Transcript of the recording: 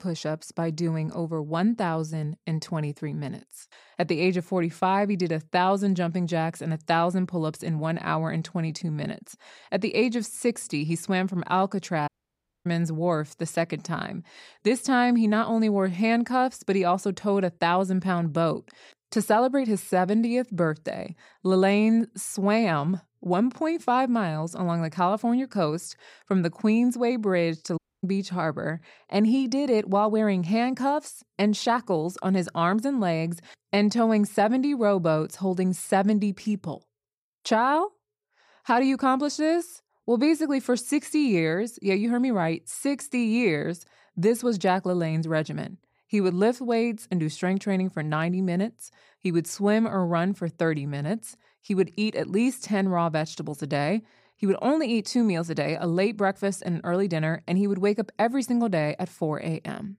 ups by doing over 1,023 minutes. At the age of 45, he did 1,000 jumping jacks and 1,000 pull ups in 1 hour and 22 minutes. At the age of 60, he swam from Alcatraz Fisherman's Wharf the second time. This time, he not only wore handcuffs, but he also towed a 1,000 pound boat. To celebrate his 70th birthday, Lillane swam. 1.5 miles along the California coast from the Queensway Bridge to Beach Harbor, and he did it while wearing handcuffs and shackles on his arms and legs and towing 70 rowboats holding 70 people. Chow, how do you accomplish this? Well, basically, for 60 years, yeah, you heard me right 60 years, this was Jack LaLanne's regimen. He would lift weights and do strength training for 90 minutes, he would swim or run for 30 minutes. He would eat at least 10 raw vegetables a day. He would only eat 2 meals a day, a late breakfast and an early dinner, and he would wake up every single day at 4 a.m.